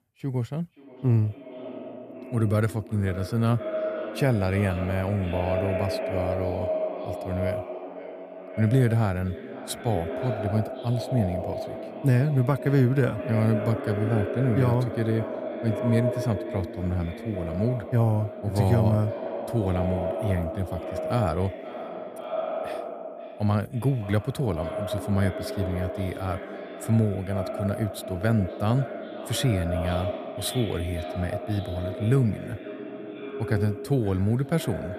20 år sedan? Mm. Och Då började folk inreda sina källare igen med ångbad och bastuar och allt vad det nu är. Nu blev ju det här en spapodd. Det var inte alls meningen, Patrik. Nej, nu backar vi ur det. Ja, nu backar vi verkligen ur ja. det. Jag tycker det var mer intressant att prata om det här med tålamod ja, och tycker vad jag med. tålamod egentligen faktiskt är. Och om man googlar på tålamod, så får man upp beskrivningen att det är förmågan att kunna utstå väntan, förseningar och svårigheter med ett bibehållet lugn. Och Att en tålmodig person,